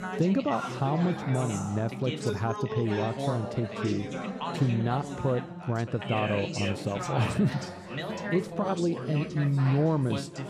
Think about how much money Netflix would have to pay Rockstar and Take Two to, to not put Grand Theft Auto on a cell phone. it's probably an enormous